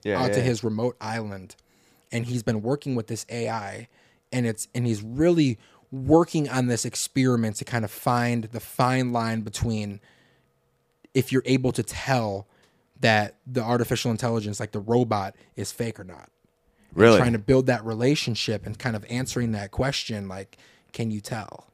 out to yeah, yeah. his remote island and he's been working with this AI and it's and he's really working on this experiment to kind of find the fine line between if you're able to tell that the artificial intelligence, like the robot, is fake or not. And really? Trying to build that relationship and kind of answering that question, like, can you tell